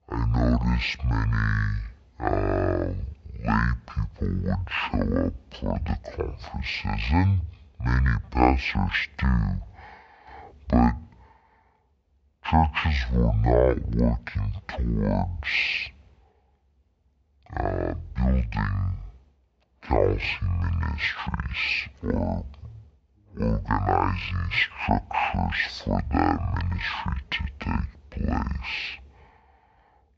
I noticed many uh, lay people would show up for the conferences, and many pastors too, but churches were not working towards uh, building counseling ministries or organizing structures for that ministry to take place.